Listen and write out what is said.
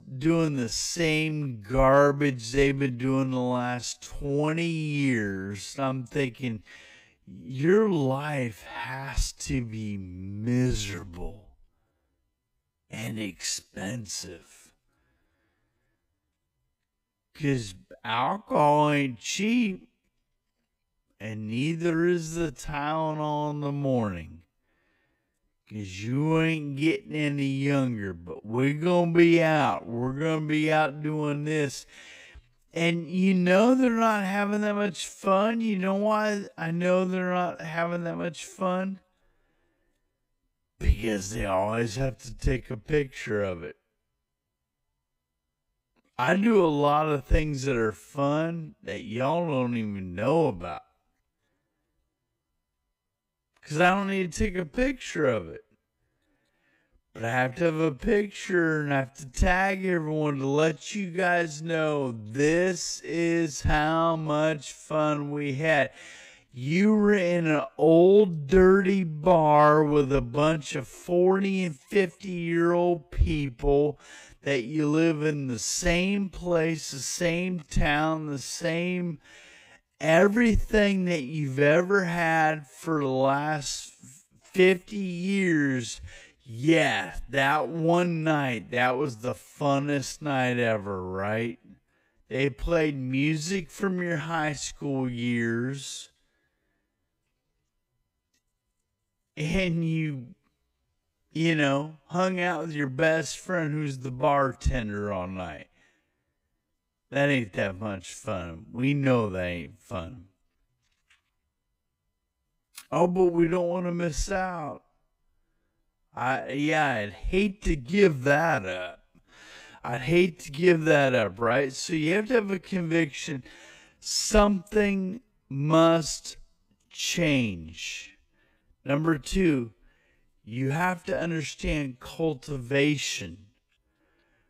doing the same garbage they've been doing the last 20 years. And I'm thinking, your life has to be miserable and expensive. Because alcohol ain't cheap, and neither is the Tylenol in the morning, because you ain't getting any younger. But we're going to be out. We're going to be out doing this. And you know they're not having that much fun. You know why I know they're not having that much fun? Because they always have to take a picture of it. I do a lot of things that are fun that y'all don't even know about, because I don't need to take a picture of it. But I have to have a picture and I have to tag everyone to let you guys know this is how much fun we had. You were in an old, dirty bar with a bunch of 40 and 50 year old people that you live in the same place, the same town, the same everything that you've ever had for the last 50 years. Yeah, that one night, that was the funnest night ever, right? They played music from your high school years and you, you know, hung out with your best friend who's the bartender all night. That ain't that much fun. We know that ain't fun. Oh, but we don't want to miss out. I, yeah, I'd hate to give that up. I'd hate to give that up, right? So you have to have a conviction. Something must change. Number two, you have to understand cultivation.